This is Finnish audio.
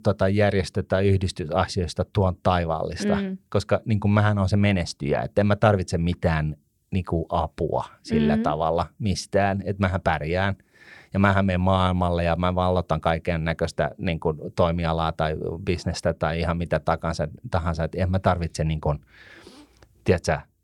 tai järjestö- tai yhdistysasioista tuon taivaallista, mm-hmm. koska niin kuin, mähän on se menestyjä, että en mä tarvitse mitään niin kuin, apua sillä mm-hmm. tavalla mistään, että mähän pärjään ja mähän menen maailmalle ja mä vallotan kaiken näköistä niin toimialaa tai bisnestä tai ihan mitä tahansa, että en mä tarvitse niin kuin, tiedätkö,